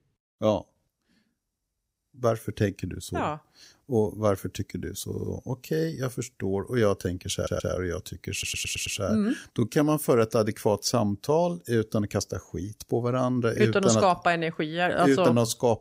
Ja, varför tänker du så? Ja. Och varför tycker du så? Okej, okay, jag förstår och jag tänker så här och jag tycker så här. Mm. Då kan man föra ett adekvat samtal utan att kasta skit på varandra. Utan, utan att skapa att, energier? Alltså... Utan att